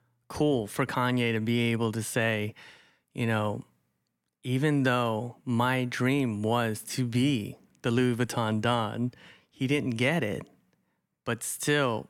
cool for Kanye to be able to say, you know, even though my dream was to be the Louis Vuitton Don, he didn't get it, but still